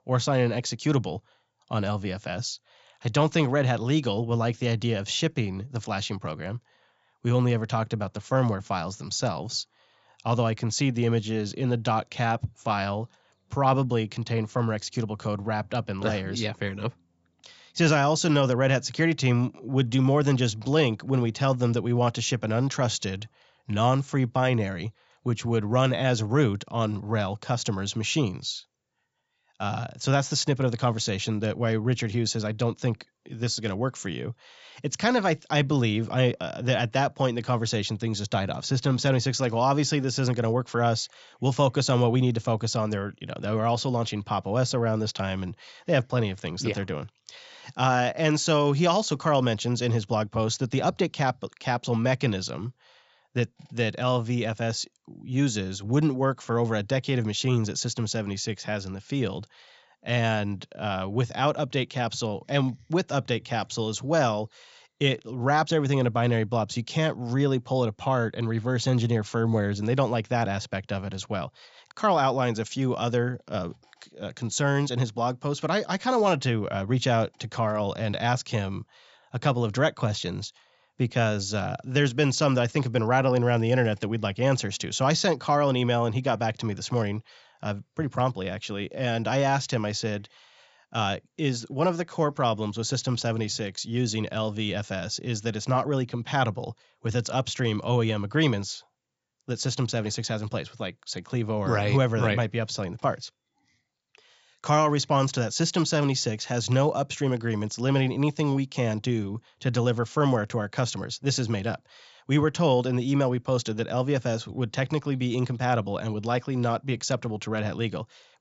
or sign an executable on LVFS. I don't think Red Hat Legal will like the idea of shipping the flashing program. We only ever talked about the firmware files themselves. Although I concede the images in the .cap file probably contain firmware executable code wrapped up in layers. yeah, fair enough." He says, I also know the Red Hat security team would do more than just blink when we tell them that we want to ship an untrusted, non free binary, which would run as root on RHEL customers' machines. Uh, so that's the snippet of the conversation that why Richard Hughes says, I don't think this is going to work for you. It's kind of I, I believe I uh, that at that point in the conversation things just died off. System 76 is like, well obviously this isn't going to work for us. We'll focus on what we need to focus on there, you know. They were also launching Pop OS around this time and they have plenty of things that yeah. they're doing. Uh, and so he also Carl mentions in his blog post that the update cap- capsule mechanism that that LVFS uses wouldn't work for over a decade of machines that System 76 has in the field. And uh, without Update Capsule and with Update Capsule as well, it wraps everything in a binary blob. So you can't really pull it apart and reverse engineer firmwares. And they don't like that aspect of it as well. Carl outlines a few other uh, c- uh, concerns in his blog post, but I, I kind of wanted to uh, reach out to Carl and ask him a couple of direct questions. Because uh, there's been some that I think have been rattling around the internet that we'd like answers to. So I sent Carl an email and he got back to me this morning, uh, pretty promptly actually. And I asked him, I said, uh, is one of the core problems with System 76 using LVFS is that it's not really compatible with its upstream OEM agreements that System 76 has in place with, like, say, Clevo or right. whoever right. that might be upselling the parts. Carl responds to that System 76 has no upstream agreements limiting anything we can do to deliver firmware to our customers. This is made up. We were told in the email we posted that LVFS would technically be incompatible and would likely not be acceptable to Red Hat Legal.